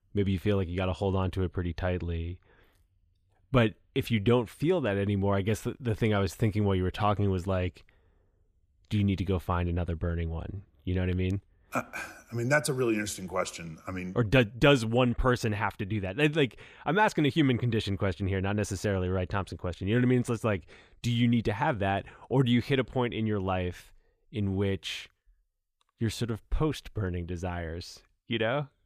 maybe you feel like you got to hold on to it pretty tightly. But if you don't feel that anymore, I guess the, the thing I was thinking while you were talking was like, do you need to go find another burning one? You know what I mean? I mean that's a really interesting question. I mean or do, does one person have to do that? Like I'm asking a human condition question here, not necessarily a right Thompson question. You know what I mean? So it's like do you need to have that or do you hit a point in your life in which you're sort of post-burning desires, you know?